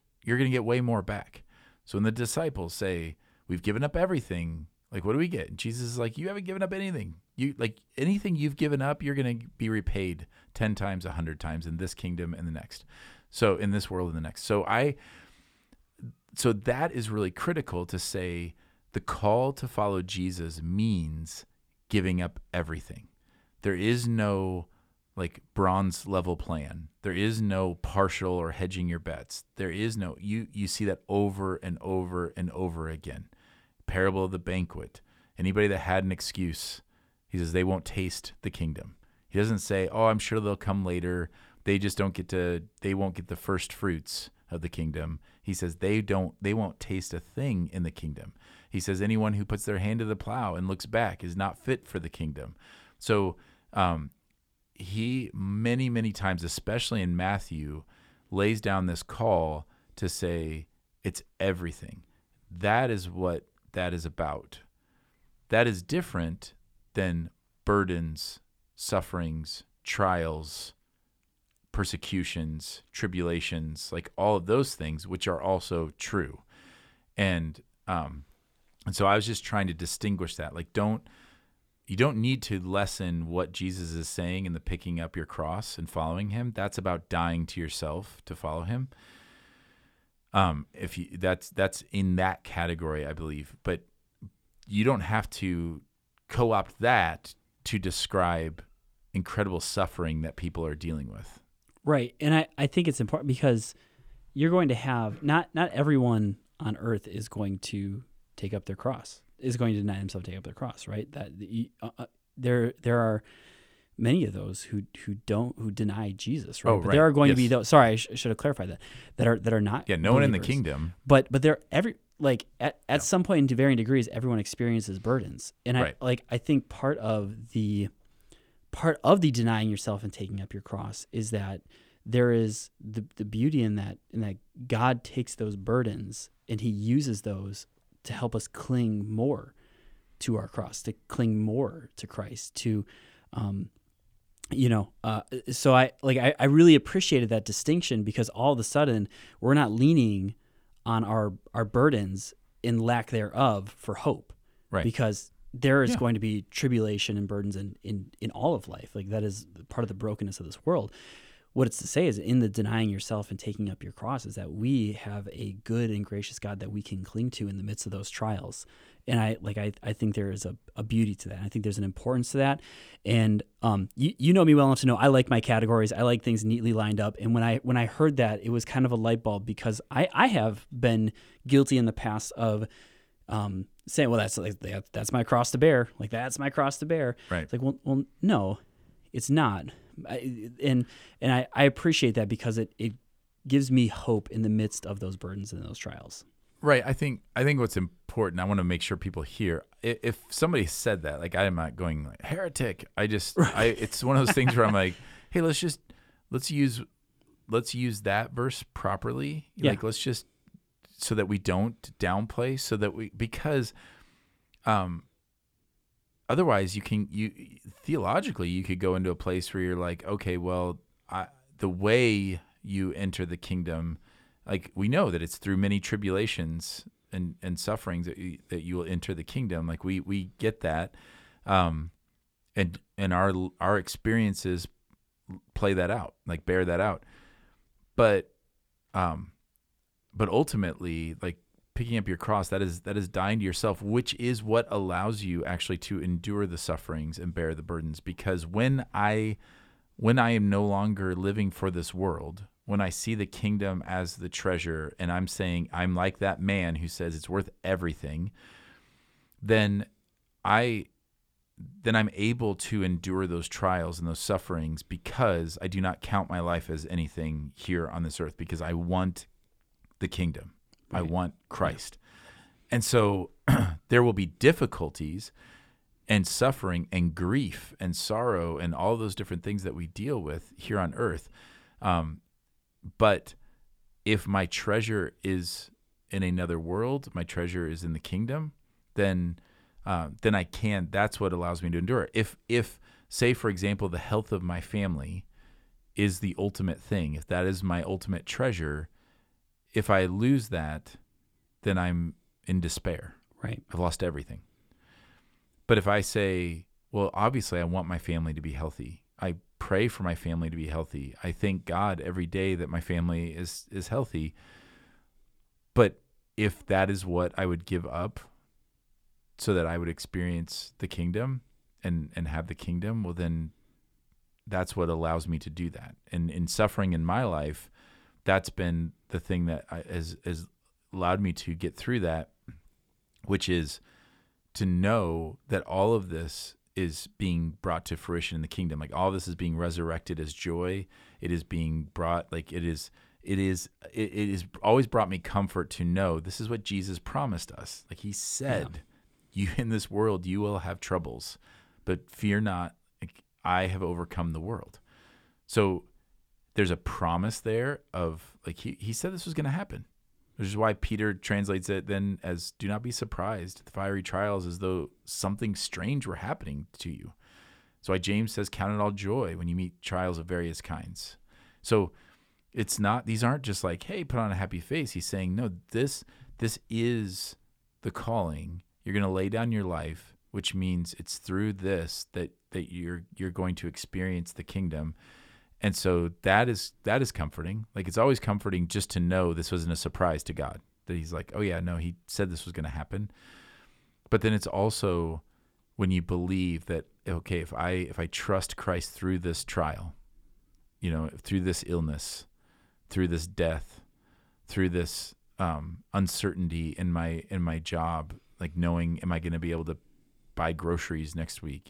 You're going to get way more back. So when the disciples say we've given up everything, like what do we get? And Jesus is like, you haven't given up anything. You like anything you've given up, you're going to be repaid ten times, a hundred times in this kingdom and the next. So in this world and the next. So I, so that is really critical to say, the call to follow Jesus means giving up everything. There is no like bronze level plan. There is no partial or hedging your bets. There is no you you see that over and over and over again. Parable of the banquet. Anybody that had an excuse, he says they won't taste the kingdom. He doesn't say, "Oh, I'm sure they'll come later. They just don't get to they won't get the first fruits of the kingdom." He says they don't they won't taste a thing in the kingdom. He says anyone who puts their hand to the plow and looks back is not fit for the kingdom. So, um he many many times especially in Matthew lays down this call to say it's everything that is what that is about that is different than burdens sufferings trials persecutions tribulations like all of those things which are also true and um and so i was just trying to distinguish that like don't you don't need to lessen what Jesus is saying in the picking up your cross and following him. That's about dying to yourself to follow him. Um if you that's that's in that category, I believe, but you don't have to co-opt that to describe incredible suffering that people are dealing with. Right. And I I think it's important because you're going to have not not everyone on earth is going to take up their cross is going to deny himself to take up the cross, right? That the, uh, there, there are many of those who, who don't, who deny Jesus, right? Oh, but right. there are going yes. to be those, sorry, I, sh- I should have clarified that, that are, that are not Yeah, no one in the kingdom. But, but there every, like at, at yeah. some point in varying degrees, everyone experiences burdens. And I, right. like, I think part of the, part of the denying yourself and taking up your cross is that there is the, the beauty in that, in that God takes those burdens and he uses those to help us cling more to our cross to cling more to christ to um, you know uh, so i like I, I really appreciated that distinction because all of a sudden we're not leaning on our our burdens in lack thereof for hope right because there is yeah. going to be tribulation and burdens in, in in all of life like that is part of the brokenness of this world what it's to say is in the denying yourself and taking up your cross is that we have a good and gracious god that we can cling to in the midst of those trials and i like i, I think there is a, a beauty to that i think there's an importance to that and um, you, you know me well enough to know i like my categories i like things neatly lined up and when i when i heard that it was kind of a light bulb because i i have been guilty in the past of um saying well that's like that's my cross to bear like that's my cross to bear right it's like well, well no it's not I, and and I, I appreciate that because it, it gives me hope in the midst of those burdens and those trials. Right, i think i think what's important i want to make sure people hear if somebody said that like i'm not going like, heretic i just right. i it's one of those things where i'm like hey let's just let's use let's use that verse properly yeah. like let's just so that we don't downplay so that we because um otherwise you can you theologically you could go into a place where you're like okay well I, the way you enter the kingdom like we know that it's through many tribulations and and sufferings that you, that you will enter the kingdom like we we get that um and and our our experiences play that out like bear that out but um but ultimately like picking up your cross, that is that is dying to yourself, which is what allows you actually to endure the sufferings and bear the burdens. Because when I when I am no longer living for this world, when I see the kingdom as the treasure and I'm saying I'm like that man who says it's worth everything, then I then I'm able to endure those trials and those sufferings because I do not count my life as anything here on this earth, because I want the kingdom i want christ yeah. and so there will be difficulties and suffering and grief and sorrow and all those different things that we deal with here on earth um, but if my treasure is in another world my treasure is in the kingdom then, uh, then i can that's what allows me to endure if if say for example the health of my family is the ultimate thing if that is my ultimate treasure if I lose that, then I'm in despair, right? I've lost everything. But if I say, well, obviously I want my family to be healthy. I pray for my family to be healthy. I thank God every day that my family is is healthy. But if that is what I would give up so that I would experience the kingdom and, and have the kingdom, well then that's what allows me to do that. And in suffering in my life, that's been the thing that I, has, has allowed me to get through that which is to know that all of this is being brought to fruition in the kingdom like all of this is being resurrected as joy it is being brought like it is it is it is always brought me comfort to know this is what jesus promised us like he said yeah. you in this world you will have troubles but fear not i have overcome the world so there's a promise there of like he, he said this was gonna happen, which is why Peter translates it then as do not be surprised, at the fiery trials as though something strange were happening to you. That's why James says, Count it all joy when you meet trials of various kinds. So it's not these aren't just like, hey, put on a happy face. He's saying, No, this this is the calling. You're gonna lay down your life, which means it's through this that that you're you're going to experience the kingdom. And so that is that is comforting. Like it's always comforting just to know this wasn't a surprise to God. That He's like, oh yeah, no, He said this was going to happen. But then it's also when you believe that, okay, if I if I trust Christ through this trial, you know, through this illness, through this death, through this um, uncertainty in my in my job, like knowing, am I going to be able to? Buy groceries next week